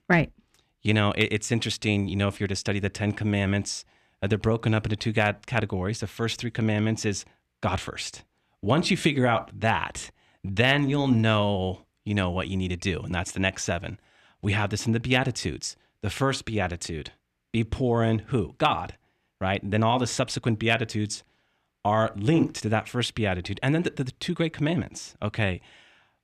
right you know it, it's interesting you know if you're to study the ten commandments uh, they're broken up into two ga- categories the first three commandments is god first once you figure out that then you'll know you know what you need to do and that's the next seven we have this in the beatitudes the first beatitude be poor in who god right and then all the subsequent beatitudes are linked to that first beatitude and then the, the, the two great commandments okay